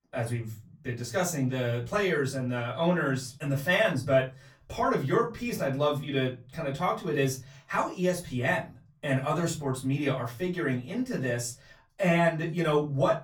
as we've been discussing the players and the owners and the fans but part of your piece and i'd love you to kind of talk to it is how espn and other sports media are figuring into this and you know what